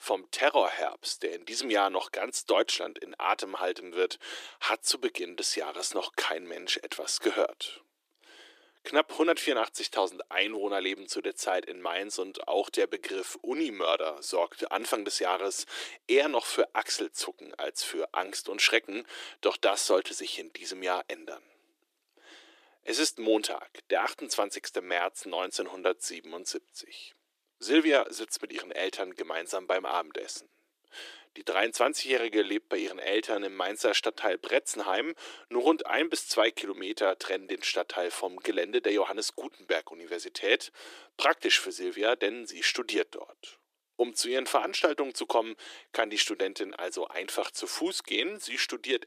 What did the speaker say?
vom Terrorherbst, der in diesem Jahr noch ganz Deutschland in Atem halten wird, hat zu Beginn des Jahres noch kein Mensch etwas gehört. Knapp 184.000 Einwohner leben zu der Zeit in Mainz und auch der Begriff Unimörder sorgte Anfang des Jahres eher noch für Achselzucken als für Angst und Schrecken, doch das sollte sich in diesem Jahr ändern. Es ist Montag, der 28. März 1977. Silvia sitzt mit ihren Eltern gemeinsam beim Abendessen. Die 23-Jährige lebt bei ihren Eltern im Mainzer Stadtteil Bretzenheim. Nur rund ein bis zwei Kilometer trennen den Stadtteil vom Gelände der Johannes-Gutenberg-Universität. Praktisch für Silvia, denn sie studiert dort. Um zu ihren Veranstaltungen zu kommen, kann die Studentin also einfach zu Fuß gehen. Sie studiert